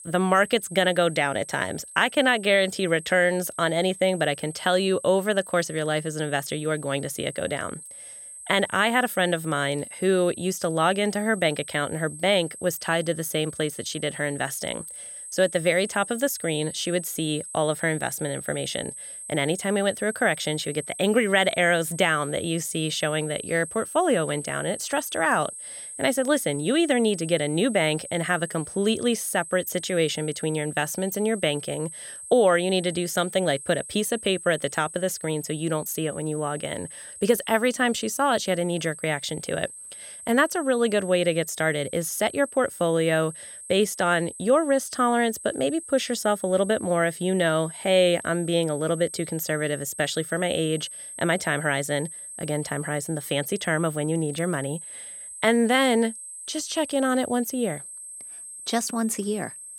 the market's going to go down at times. I cannot guarantee returns on anything, but I can tell you over the course of your life as an investor, you are going to see it go down. And I had a friend of mine who used to log into her bank account, and her bank was tied to the same place that she did her investing. So at the very top of the screen, she would see all of her investment information and anytime i we went through a correction she would get the angry red arrows down that you see showing that your portfolio went down and it stressed her out and i said listen you either need to get a new bank and have a completely separate situation between your investments and your banking or you need to do something like put a piece of paper at the top of the screen so you don't see it when you log in because every time she saw it she had a knee-jerk reaction to it and that's a really good way to get started is set your portfolio based on your risk tolerance but maybe push yourself a little bit more if you know hey i'm being a little bit too conservative, especially for my age and my time horizon. Again, time horizon, the fancy term of when you need your money. And then just check in on it once a year. Just once a year.